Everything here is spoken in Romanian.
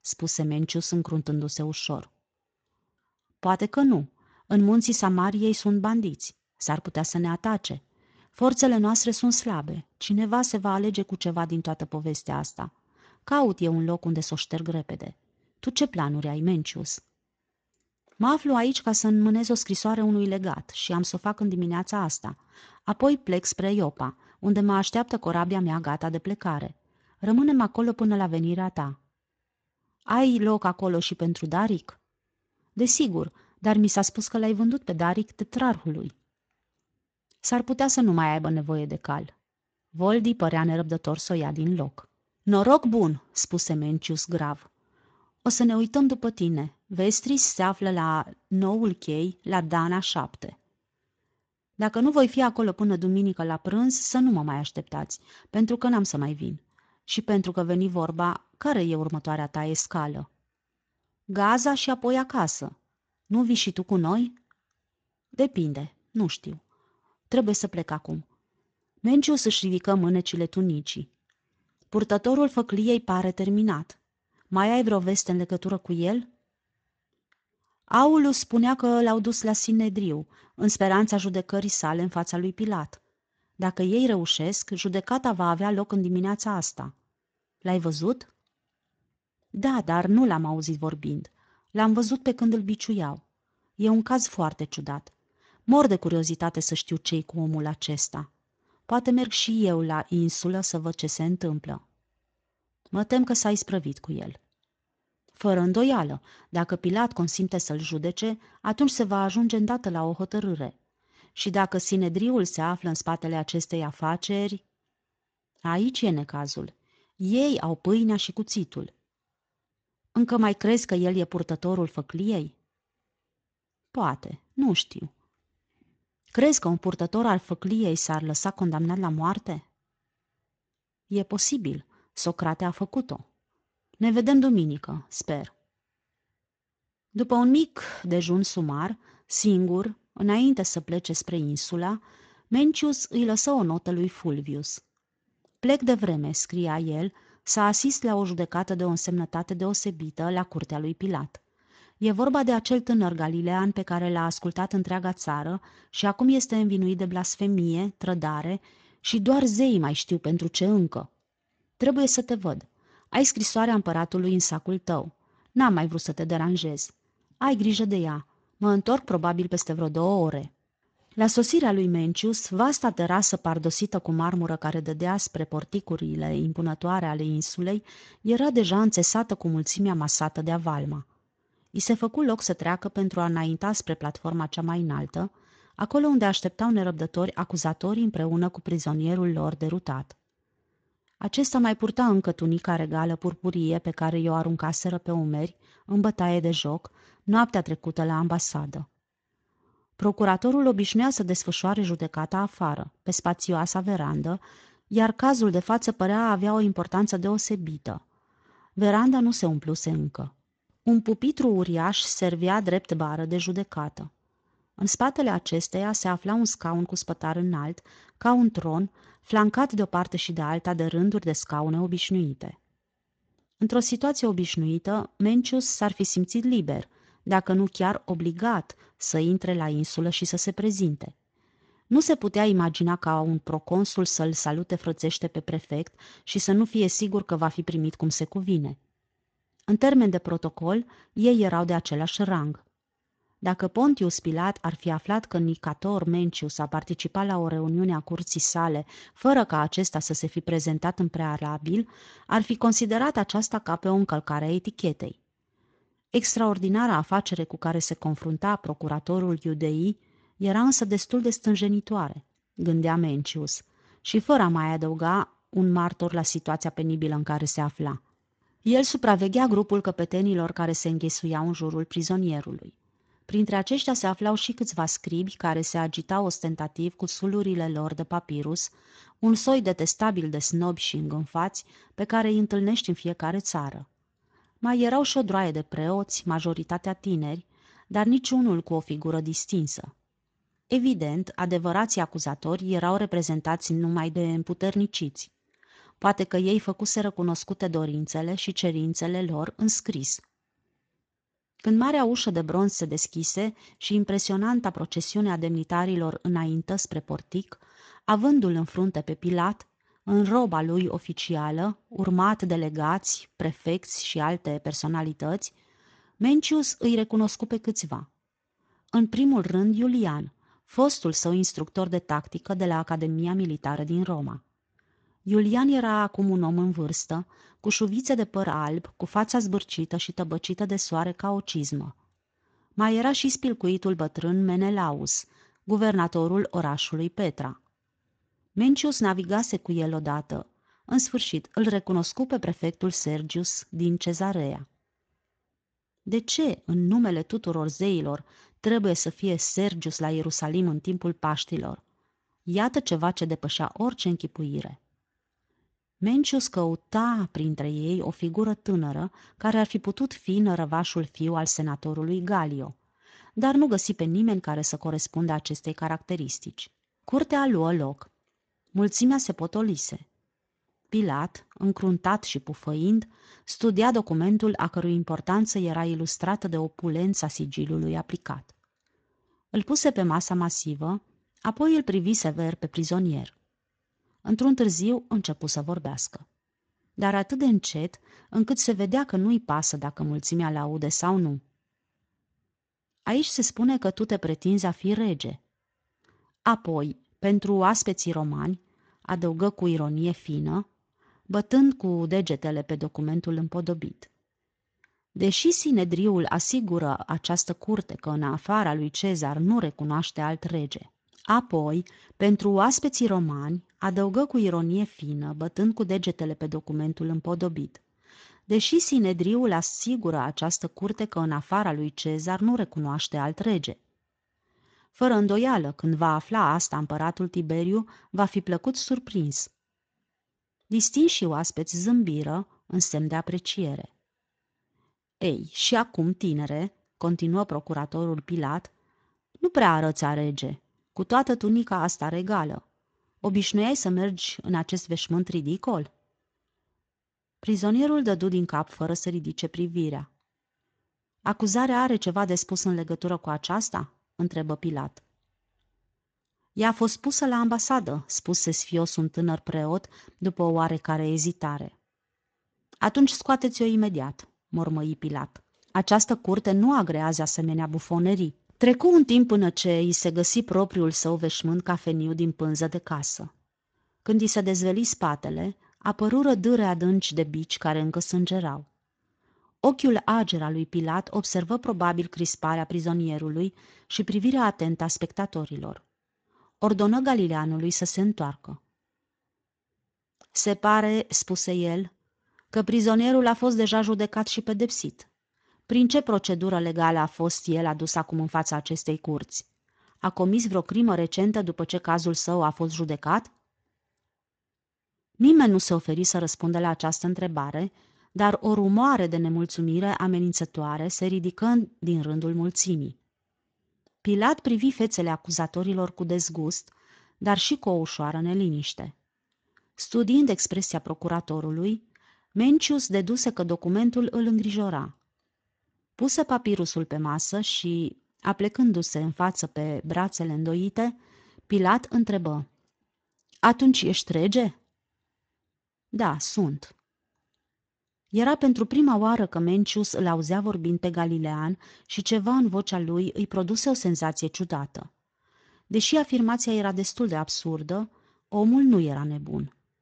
spuse Mencius încruntându-se ușor. Poate că nu. În munții Samariei sunt bandiți. S-ar putea să ne atace. Forțele noastre sunt slabe. Cineva se va alege cu ceva din toată povestea asta. Caut eu un loc unde să o șterg repede. Tu ce planuri ai, Mencius? Mă aflu aici ca să înmânez o scrisoare unui legat și am să o fac în dimineața asta. Apoi plec spre Iopa, unde mă așteaptă corabia mea gata de plecare. Rămânem acolo până la venirea ta. Ai loc acolo și pentru Daric? Desigur, dar mi s-a spus că l-ai vândut pe Daric de trarhului. S-ar putea să nu mai aibă nevoie de cal. Voldi părea nerăbdător să o ia din loc. Noroc bun, spuse Mencius grav. O să ne uităm după tine. Vestris se află la noul chei, okay, la Dana 7. Dacă nu voi fi acolo până duminică la prânz, să nu mă mai așteptați, pentru că n-am să mai vin. Și pentru că veni vorba, care e următoarea ta escală? Gaza și apoi acasă. Nu vii și tu cu noi? Depinde, nu știu. Trebuie să plec acum. Menciu să-și ridică mânecile tunicii. Purtătorul făcliei pare terminat, mai ai vreo veste în legătură cu el? Aulus spunea că l-au dus la Sinedriu, în speranța judecării sale în fața lui Pilat. Dacă ei reușesc, judecata va avea loc în dimineața asta. L-ai văzut? Da, dar nu l-am auzit vorbind. L-am văzut pe când îl biciuiau. E un caz foarte ciudat. Mor de curiozitate să știu ce cu omul acesta. Poate merg și eu la insulă să văd ce se întâmplă mă tem că s-a isprăvit cu el. Fără îndoială, dacă Pilat consimte să-l judece, atunci se va ajunge îndată la o hotărâre. Și dacă Sinedriul se află în spatele acestei afaceri, aici e necazul. Ei au pâinea și cuțitul. Încă mai crezi că el e purtătorul făcliei? Poate, nu știu. Crezi că un purtător al făcliei s-ar lăsa condamnat la moarte? E posibil, Socrate a făcut-o. Ne vedem duminică, sper. După un mic dejun sumar, singur, înainte să plece spre insula, Mencius îi lăsă o notă lui Fulvius. Plec de vreme, scria el, să asist la o judecată de o însemnătate deosebită la curtea lui Pilat. E vorba de acel tânăr galilean pe care l-a ascultat întreaga țară și acum este învinuit de blasfemie, trădare, și doar zei mai știu pentru ce încă. Trebuie să te văd. Ai scrisoarea împăratului în sacul tău. N-am mai vrut să te deranjez. Ai grijă de ea. Mă întorc probabil peste vreo două ore. La sosirea lui Mencius, vasta terasă pardosită cu marmură care dădea spre porticurile impunătoare ale insulei era deja înțesată cu mulțimea masată de avalma. I se făcu loc să treacă pentru a înainta spre platforma cea mai înaltă, acolo unde așteptau nerăbdători acuzatori împreună cu prizonierul lor derutat. Acesta mai purta încă tunica regală purpurie pe care o aruncaseră pe umeri, în bătaie de joc, noaptea trecută la ambasadă. Procuratorul obișnuia să desfășoare judecata afară, pe spațioasa verandă, iar cazul de față părea avea o importanță deosebită. Veranda nu se umpluse încă. Un pupitru uriaș servia drept bară de judecată. În spatele acesteia se afla un scaun cu spătar înalt, ca un tron flancat de o parte și de alta de rânduri de scaune obișnuite. Într-o situație obișnuită, Mencius s-ar fi simțit liber, dacă nu chiar obligat să intre la insulă și să se prezinte. Nu se putea imagina ca un proconsul să-l salute frățește pe prefect și să nu fie sigur că va fi primit cum se cuvine. În termeni de protocol, ei erau de același rang. Dacă Pontius Pilat ar fi aflat că Nicator Mencius a participat la o reuniune a curții sale, fără ca acesta să se fi prezentat în prealabil, ar fi considerat aceasta ca pe o încălcare a etichetei. Extraordinara afacere cu care se confrunta procuratorul iudei era însă destul de stânjenitoare, gândea Mencius, și fără a mai adăuga un martor la situația penibilă în care se afla. El supraveghea grupul căpetenilor care se înghesuiau în jurul prizonierului. Printre aceștia se aflau și câțiva scribi care se agitau ostentativ cu sulurile lor de papirus, un soi detestabil de snobi și îngânfați pe care îi întâlnești în fiecare țară. Mai erau și o droaie de preoți, majoritatea tineri, dar niciunul cu o figură distinsă. Evident, adevărații acuzatori erau reprezentați numai de împuterniciți. Poate că ei făcuseră cunoscute dorințele și cerințele lor în scris. Când marea ușă de bronz se deschise și impresionanta procesiune a demnitarilor înaintă spre portic, avându-l în frunte pe Pilat, în roba lui oficială, urmat de legați, prefecți și alte personalități, Mencius îi recunoscu pe câțiva. În primul rând, Iulian, fostul său instructor de tactică de la Academia Militară din Roma. Iulian era acum un om în vârstă, cu șuvițe de păr alb, cu fața zbârcită și tăbăcită de soare ca o cizmă. Mai era și spilcuitul bătrân Menelaus, guvernatorul orașului Petra. Mencius navigase cu el odată, în sfârșit îl recunoscu pe prefectul Sergius din Cezarea. De ce, în numele tuturor zeilor, trebuie să fie Sergius la Ierusalim în timpul Paștilor? Iată ceva ce depășea orice închipuire. Mencius căuta printre ei o figură tânără care ar fi putut fi nărăvașul fiu al senatorului Galio, dar nu găsi pe nimeni care să corespundă acestei caracteristici. Curtea luă loc. Mulțimea se potolise. Pilat, încruntat și pufăind, studia documentul a cărui importanță era ilustrată de opulența sigiliului aplicat. Îl puse pe masa masivă, apoi îl privi sever pe prizonier într-un târziu început să vorbească. Dar atât de încet, încât se vedea că nu-i pasă dacă mulțimea le aude sau nu. Aici se spune că tu te pretinzi a fi rege. Apoi, pentru aspeții romani, adăugă cu ironie fină, bătând cu degetele pe documentul împodobit. Deși sinedriul asigură această curte că în afara lui Cezar nu recunoaște alt rege. Apoi, pentru oaspeții romani, adăugă cu ironie fină, bătând cu degetele pe documentul împodobit. Deși Sinedriul asigură această curte că în afara lui Cezar nu recunoaște alt rege. Fără îndoială, când va afla asta împăratul Tiberiu, va fi plăcut surprins. Distin și oaspeți zâmbiră în semn de apreciere. Ei, și acum, tinere, continuă procuratorul Pilat, nu prea arăța rege, cu toată tunica asta regală. Obișnuiai să mergi în acest veșmânt ridicol? Prizonierul dădu din cap fără să ridice privirea. Acuzarea are ceva de spus în legătură cu aceasta? Întrebă Pilat. Ea a fost pusă la ambasadă, spuse sfios un tânăr preot după o oarecare ezitare. Atunci scoateți-o imediat, mormăi Pilat. Această curte nu agrează asemenea bufonerii. Trecu un timp până ce i se găsi propriul său veșmânt ca feniu din pânză de casă. Când i se dezveli spatele, apărură dâre adânci de bici care încă sângerau. Ochiul ager al lui Pilat observă probabil crisparea prizonierului și privirea atentă a spectatorilor. Ordonă Galileanului să se întoarcă. Se pare, spuse el, că prizonierul a fost deja judecat și pedepsit. Prin ce procedură legală a fost el adus acum în fața acestei curți? A comis vreo crimă recentă după ce cazul său a fost judecat? Nimeni nu se oferi să răspundă la această întrebare, dar o rumoare de nemulțumire amenințătoare se ridică din rândul mulțimii. Pilat privi fețele acuzatorilor cu dezgust, dar și cu o ușoară neliniște. Studiind expresia procuratorului, Mencius deduse că documentul îl îngrijora puse papirusul pe masă și, aplecându-se în față pe brațele îndoite, Pilat întrebă. Atunci ești trege? Da, sunt." Era pentru prima oară că Mencius îl auzea vorbind pe Galilean și ceva în vocea lui îi produse o senzație ciudată. Deși afirmația era destul de absurdă, omul nu era nebun.